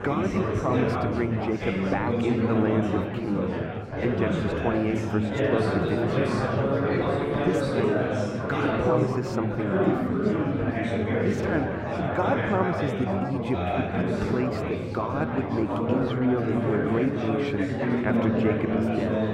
God had promised to bring Jacob back into the land of Canaan in Genesis 28, verses 12 through 15. But this time, God promises something different. This time, God promises that Egypt would be the place that God would make Israel into a great nation after Jacob is dead.